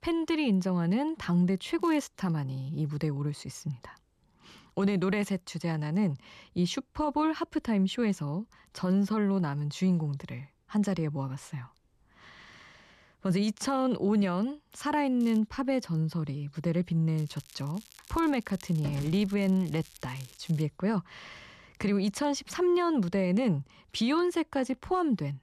팬들이 인정하는 당대 최고의 스타만이 이 무대에 오를 수 있습니다 오늘 노래 셋 주제 하나는 이 슈퍼볼 하프타임 쇼에서 전설로 남은 주인공들을 한자리에 모아봤어요 먼저 2005년 살아있는 팝의 전설이 무대를 빛내줬죠 폴 맥카트니의 리브 앤렛 i 이 준비했고요 그리고 2013년 무대에는 비욘세까지 포함된